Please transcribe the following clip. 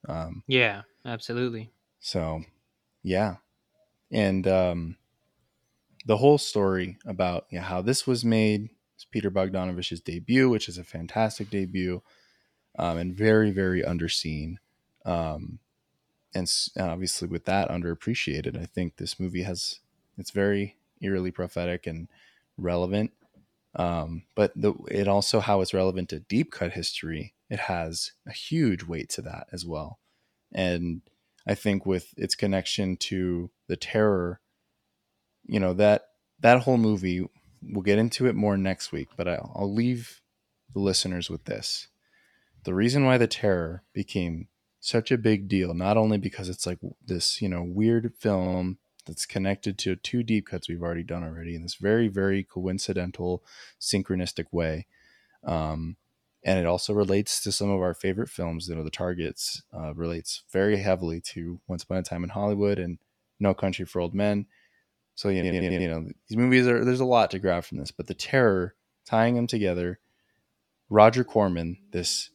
Um, yeah, absolutely. So, yeah, and um, the whole story about you know, how this was made is Peter Bogdanovich's debut, which is a fantastic debut um, and very, very underseen, um, and obviously with that underappreciated. I think this movie has it's very eerily prophetic and relevant, um, but the, it also how it's relevant to deep cut history it has a huge weight to that as well and i think with its connection to the terror you know that that whole movie we'll get into it more next week but I'll, I'll leave the listeners with this the reason why the terror became such a big deal not only because it's like this you know weird film that's connected to two deep cuts we've already done already in this very very coincidental synchronistic way um and it also relates to some of our favorite films you know the targets uh, relates very heavily to once upon a time in hollywood and no country for old men so you know these movies are there's a lot to grab from this but the terror tying them together roger corman this